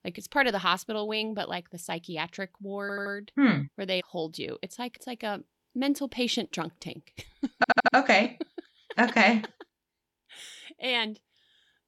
like it's part of the hospital wing, but like the psychiatric ward hmm. where they hold you. It's like it's like a mental patient drunk tank. OK, OK. and